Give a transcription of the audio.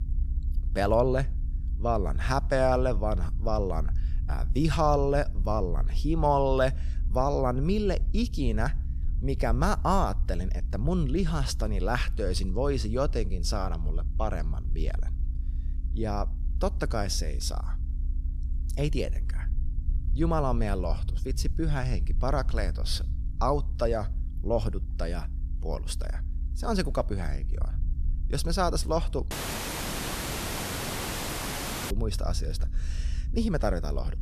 pelolle, vallan häpeälle, vaan vallan vihalle, vallan himolle, vallan mille ikinä, mikä mä ajattelin, että mun lihastani lähtöisin voisi jotenkin saada mulle paremman mielen. Ja totta kai se ei saa. Ei tietenkään. Jumala on meidän lohtus. Vitsi pyhä henki, parakleetos, auttaja, lohduttaja, puolustaja. Se on se, kuka pyhä henki on jos me saataisiin lohtu lohtua muista asioista, mihin me tarvitaan